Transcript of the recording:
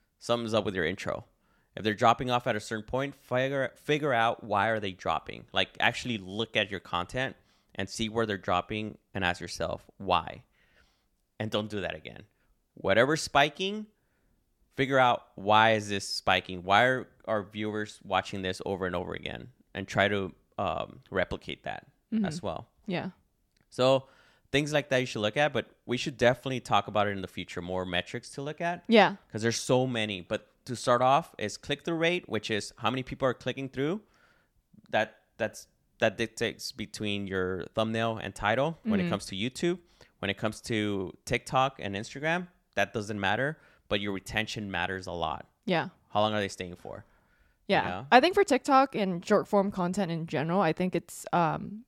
something's up with your intro. If they're dropping off at a certain point, figure figure out why are they dropping. Like, actually look at your content and see where they're dropping, and ask yourself why. And don't do that again. Whatever spiking, figure out why is this spiking. Why are our viewers watching this over and over again? And try to um, replicate that mm-hmm. as well. Yeah. So things like that you should look at. But we should definitely talk about it in the future. More metrics to look at. Yeah. Because there's so many, but. To start off, is click through rate, which is how many people are clicking through. That that's that dictates between your thumbnail and title when mm-hmm. it comes to YouTube. When it comes to TikTok and Instagram, that doesn't matter. But your retention matters a lot. Yeah. How long are they staying for? Yeah, you know? I think for TikTok and short form content in general, I think it's um,